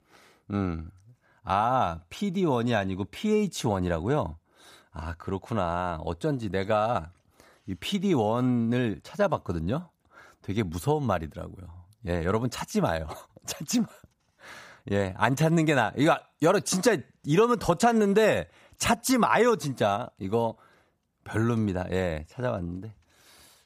음. 아, PD1이 아니고 PH1이라고요? 아, 그렇구나. 어쩐지 내가 이 PD1을 찾아봤거든요? 되게 무서운 말이더라고요. 예, 여러분 찾지 마요. 찾지 마. 예, 안 찾는 게 나아. 이거, 여러분 진짜 이러면 더 찾는데 찾지 마요, 진짜. 이거 별로입니다. 예, 찾아봤는데.